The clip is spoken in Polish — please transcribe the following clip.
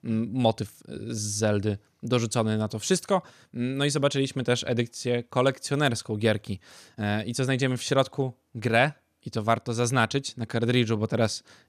motyw z Zeldy dorzucony na to wszystko. No i zobaczyliśmy też edycję kolekcjonerską gierki. I co znajdziemy w środku? Grę. I to warto zaznaczyć na kartridżu, bo teraz